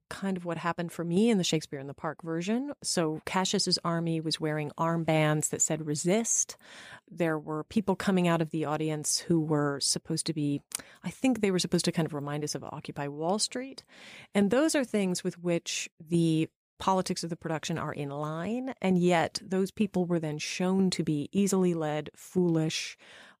kind of what happened for me in the shakespeare in the park version so cassius's army was wearing armbands that said resist there were people coming out of the audience who were supposed to be i think they were supposed to kind of remind us of occupy wall street and those are things with which the politics of the production are in line and yet those people were then shown to be easily led foolish